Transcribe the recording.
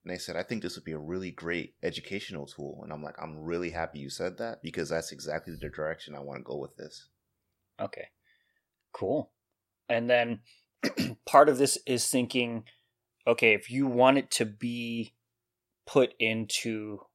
And they said, "I think this would be a really great educational tool." And I'm like, "I'm really happy you said that because that's exactly the direction I want to go with this." okay cool and then part of this is thinking okay if you want it to be put into